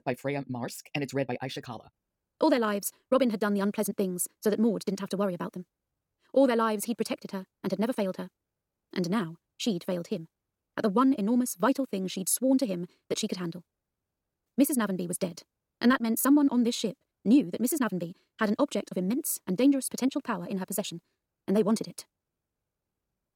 by Freya Marsk, and it's read by Aisha Kala. All their lives, Robin had done the unpleasant things so that Maud didn't have to worry about them. All their lives, he'd protected her and had never failed her. And now, she'd failed him at the one enormous, vital thing she'd sworn to him that she could handle Mrs. Navanby was dead. And that meant someone on this ship knew that Mrs. Navenby had an object of immense and dangerous potential power in her possession, and they wanted it.